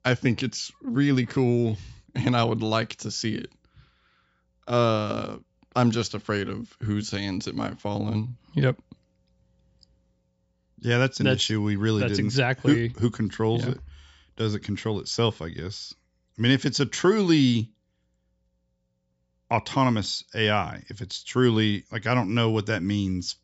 i think it's really cool. And I would like to see it. Uh I'm just afraid of whose hands it might fall in. Yep. Yeah, that's an that's, issue we really that's didn't. That's exactly who, who controls yeah. it. Does it control itself? I guess. I mean, if it's a truly autonomous AI, if it's truly like, I don't know what that means